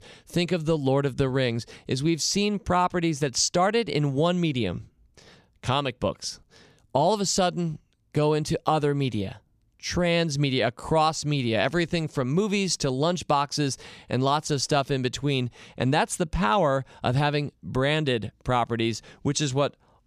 Think of the Lord of the Rings, is we've seen properties that started in one medium, comic books, all of a sudden, Go into other media, trans media, cross media, everything from movies to lunch boxes and lots of stuff in between. And that's the power of having branded properties, which is what